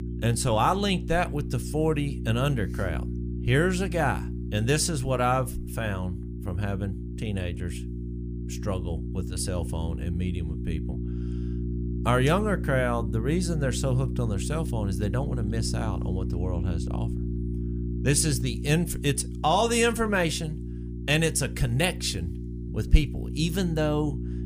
And so I linked that with the 40 and under crowd. Here's a guy. And this is what I've found from having teenagers struggle with the cell phone and meeting with people our younger crowd the reason they're so hooked on their cell phone is they don't want to miss out on what the world has to offer this is the inf- it's all the information and it's a connection with people even though